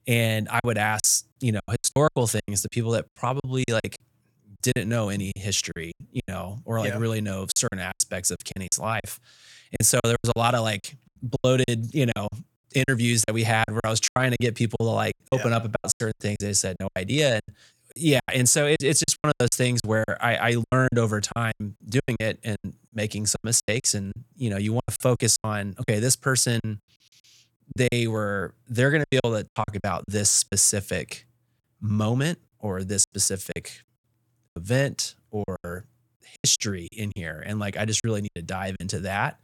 And I would ask, you know, historical things to people that probably like didn't know any history you know or like yeah. really know of certain aspects of kenny's life and so there was a lot of like bloated you know interviews that we had where i was trying to get people to like open yeah. up about certain things they said no idea and yeah and so it, it's just one of those things where i i learned over time doing it and making some mistakes and you know you want to focus on okay this person they were they're going to be able to talk about this specific moment or this specific Event or history in here, and like I just really need to dive into that.